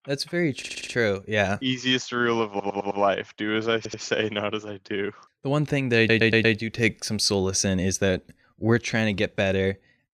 that's very true. Yeah. Easiest rule of life do as I say, not as I do. The one thing that I do take some solace in is that we're trying to get better.